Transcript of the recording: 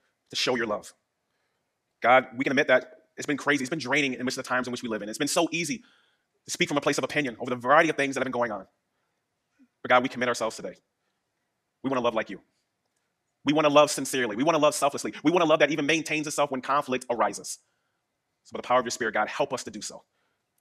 to show your love. God, we can admit that it's been crazy. It's been draining in which of the times in which we live in. And it's been so easy to speak from a place of opinion over the variety of things that have been going on. But God, we commit ourselves today. We want to love like you. We want to love sincerely. We want to love selflessly. We want to love that even maintains itself when conflict arises. So, by the power of your Spirit, God, help us to do so.